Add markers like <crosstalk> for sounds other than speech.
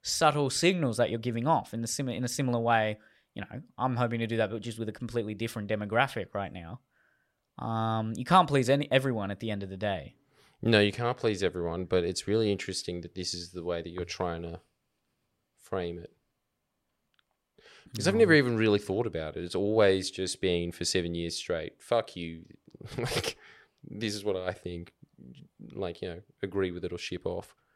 subtle signals that you're giving off in the sim- in a similar way you know i'm hoping to do that but just with a completely different demographic right now um, you can't please any- everyone at the end of the day no you can't please everyone but it's really interesting that this is the way that you're trying to frame it because um, i've never even really thought about it it's always just been for seven years straight fuck you <laughs> like this is what i think like you know agree with it or ship off